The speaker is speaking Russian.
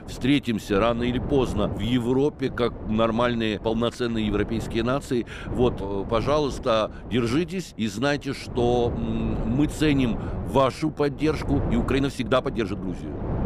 встретимся рано или поздно в Европе, как нормальные, полноценные европейские нации. Вот, пожалуйста, держитесь и знайте, что м, мы ценим вашу поддержку, и Украина всегда поддержит Грузию.